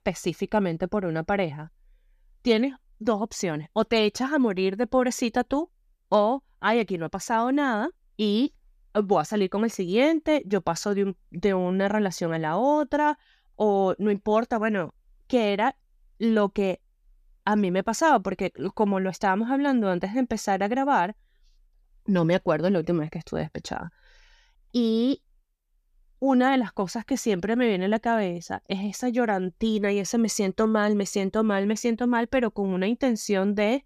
por una pareja tienes dos opciones o te echas a morir de pobrecita tú o ay aquí no ha pasado nada y voy a salir con el siguiente yo paso de, un, de una relación a la otra o no importa bueno que era lo que a mí me pasaba porque como lo estábamos hablando antes de empezar a grabar no me acuerdo la última vez que estuve despechada y una de las cosas que siempre me viene a la cabeza es esa llorantina y ese me siento mal, me siento mal, me siento mal, pero con una intención de